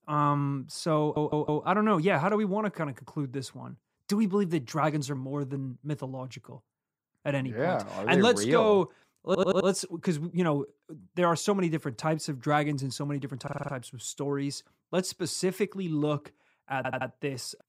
Um so I don't know. Yeah, how do we want to kind of conclude this one? Do we believe that dragons are more than mythological at any yeah, point? And real? let's go let's cuz you know there are so many different types of dragons and so many different types of stories. Let's specifically look at this